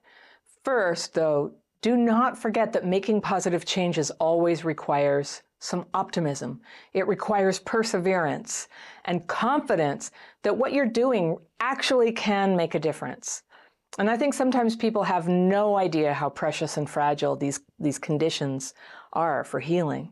First, though, do not forget that making positive changes always requires some optimism. It requires perseverance and confidence that what you're doing actually can make a difference. And I think sometimes people have no idea how precious and fragile these, these conditions are for healing,